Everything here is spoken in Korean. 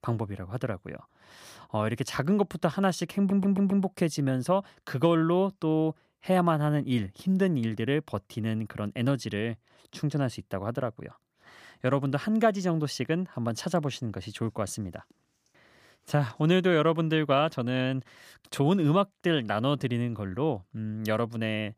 방법이라고 하더라고요 어, 이렇게 작은 것부터 하나씩 행복해지면서 그걸로 또 해야만 하는 일 힘든 일들을 버티는 그런 에너지를 충전할 수 있다고 하더라고요 여러분도 한 가지 정도씩은 한번 찾아보시는 것이 좋을 것 같습니다 자 오늘도 여러분들과 저는 좋은 음악들 나눠 드리는 걸로 음, 여러분의